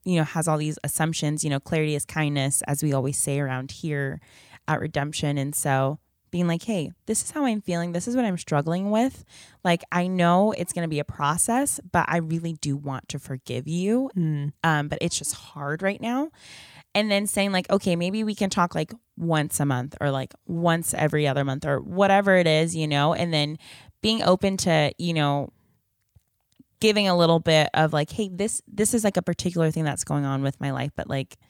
you know, has all these assumptions. You know, clarity is kindness, as we always say around here at Redemption. And so being like, hey, this is how I'm feeling, this is what I'm struggling with. Like, I know it's going to be a process, but I really do want to forgive you. Mm. Um, but it's just hard right now. And then saying like, okay, maybe we can talk like once a month or like once every other month or whatever it is, you know. And then being open to, you know, giving a little bit of like, hey, this this is like a particular thing that's going on with my life, but like,